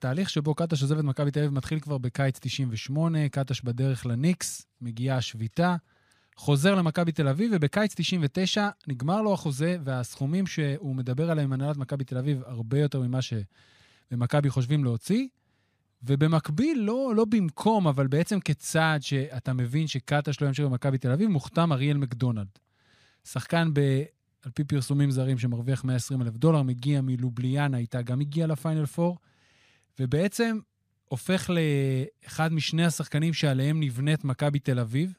שבו קטש עוזב את מכבי תל אביב מתחיל כבר בקיץ 98, קטש בדרך לניקס, מגיעה השביתה, חוזר למכבי תל אביב, ובקיץ 99 נגמר לו החוזה, והסכומים שהוא מדבר עליהם עם הנהלת מכבי תל אביב הרבה יותר ממה שבמכבי חושבים להוציא. ובמקביל, לא במקום, אבל בעצם כצעד שאתה מבין שקטש לא ימשיך במכבי תל אביב, מוכתם אריאל מקדונלד. שחקן ב... על פי פרסומים זרים שמרוויח 120 אלף דולר, מגיע מלובליאנה איתה גם הגיעה לפיינל פור, ובעצם הופך לאחד משני השחקנים שעליהם נבנית מכבי תל אביב,